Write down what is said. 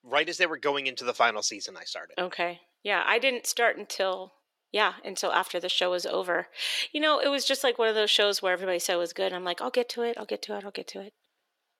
right as they were going into the final season. I started. Okay, yeah, I didn't start until. Yeah, and so after the show was over, you know, it was just like one of those shows where everybody said it was good. I'm like, I'll get to it. I'll get to it. I'll get to it.